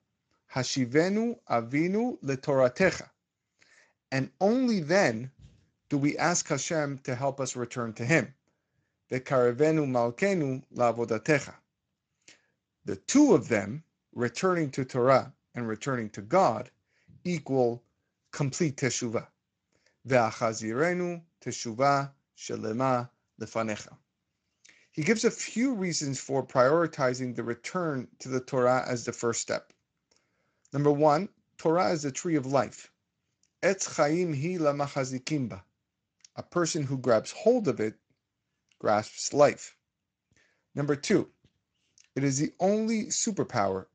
Hashivenu Avinu LeToratecha, and only then. Do we ask Hashem to help us return to him? The Karavenu Malkenu La The two of them, returning to Torah and returning to God, equal complete Teshuvah. He gives a few reasons for prioritizing the return to the Torah as the first step. Number one, Torah is the tree of life. A person who grabs hold of it grasps life. Number two, it is the only superpower